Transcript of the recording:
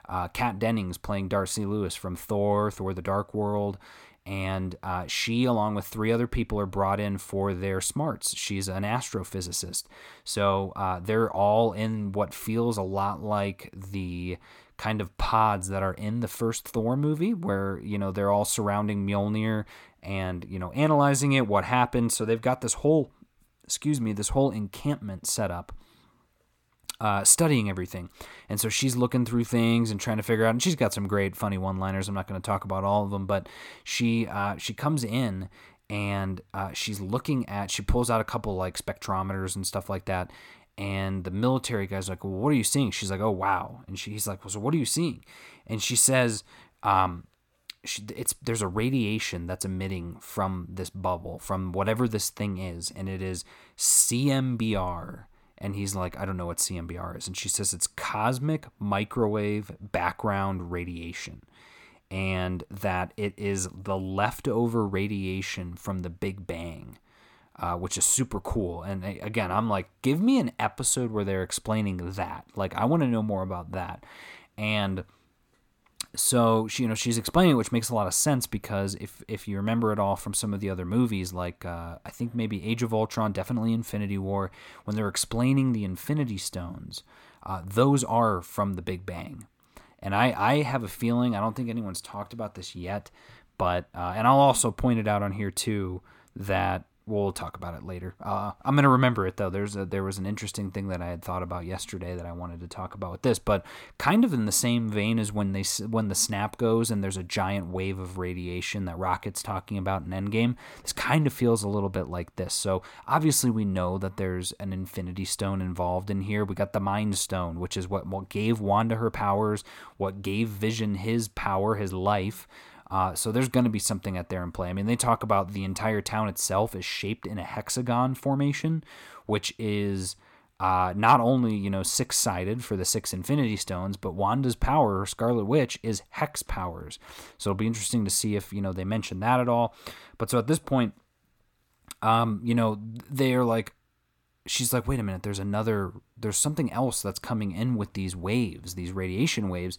uh, Kat Dennings playing Darcy Lewis from Thor, Thor: The Dark World. And uh, she, along with three other people, are brought in for their smarts. She's an astrophysicist, so uh, they're all in what feels a lot like the kind of pods that are in the first Thor movie, where you know they're all surrounding Mjolnir and you know analyzing it, what happened. So they've got this whole, excuse me, this whole encampment set up. Uh, studying everything, and so she's looking through things and trying to figure out. And she's got some great, funny one-liners. I'm not going to talk about all of them, but she uh, she comes in and uh, she's looking at. She pulls out a couple like spectrometers and stuff like that. And the military guys like, well, what are you seeing?" She's like, "Oh, wow!" And she's like, "Well, so what are you seeing?" And she says, "Um, she, it's there's a radiation that's emitting from this bubble from whatever this thing is, and it is CMBR." And he's like, I don't know what CMBR is. And she says it's cosmic microwave background radiation. And that it is the leftover radiation from the Big Bang, uh, which is super cool. And again, I'm like, give me an episode where they're explaining that. Like, I want to know more about that. And. So she, you know, she's explaining, it, which makes a lot of sense because if if you remember it all from some of the other movies, like uh, I think maybe Age of Ultron, definitely Infinity War, when they're explaining the Infinity Stones, uh, those are from the Big Bang, and I I have a feeling I don't think anyone's talked about this yet, but uh, and I'll also point it out on here too that. We'll talk about it later. Uh, I'm gonna remember it though. There's a, there was an interesting thing that I had thought about yesterday that I wanted to talk about with this, but kind of in the same vein as when they when the snap goes and there's a giant wave of radiation that Rocket's talking about in Endgame. This kind of feels a little bit like this. So obviously we know that there's an Infinity Stone involved in here. We got the Mind Stone, which is what what gave Wanda her powers, what gave Vision his power, his life. Uh, so, there's going to be something out there in play. I mean, they talk about the entire town itself is shaped in a hexagon formation, which is uh, not only, you know, six sided for the six infinity stones, but Wanda's power, Scarlet Witch, is hex powers. So, it'll be interesting to see if, you know, they mention that at all. But so at this point, um, you know, they're like, she's like, wait a minute, there's another there's something else that's coming in with these waves these radiation waves